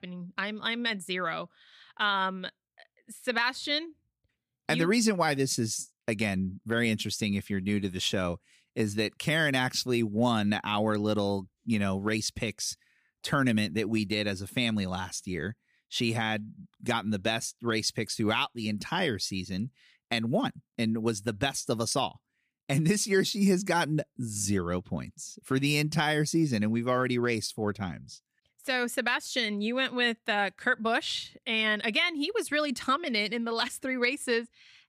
I'm I'm at zero. Um, Sebastian, and you- the reason why this is. Again, very interesting. If you're new to the show, is that Karen actually won our little, you know, race picks tournament that we did as a family last year? She had gotten the best race picks throughout the entire season and won, and was the best of us all. And this year, she has gotten zero points for the entire season, and we've already raced four times. So, Sebastian, you went with uh, Kurt Busch, and again, he was really dominant in the last three races.